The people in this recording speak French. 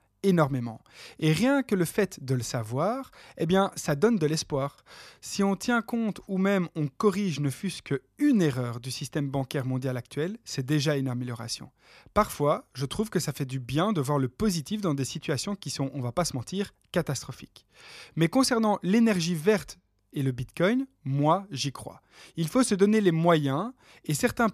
énormément. Et rien que le fait de le savoir, eh bien, ça donne de l'espoir. Si on tient compte ou même on corrige ne fût-ce qu'une erreur du système bancaire mondial actuel, c'est déjà une amélioration. Parfois, je trouve que ça fait du bien de voir le positif dans des situations qui sont, on va pas se mentir, catastrophiques. Mais concernant l'énergie verte et le Bitcoin, moi, j'y crois. Il faut se donner les moyens et certains